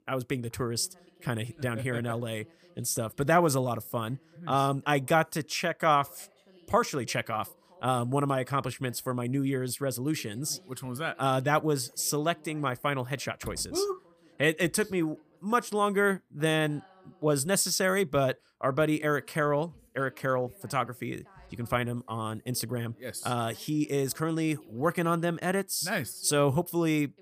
I was being the tourist kind of okay. down here in LA and stuff, but that was a lot of fun. Nice. Um, I got to check off, partially check off um, one of my accomplishments for my New Year's resolutions. Which one was that? Uh, that was selecting my final headshot choices. It, it took me much longer than was necessary, but our buddy Eric Carroll, Eric Carroll Photography, you can find him on Instagram. Yes. Uh, he is currently working on them edits. Nice. So hopefully,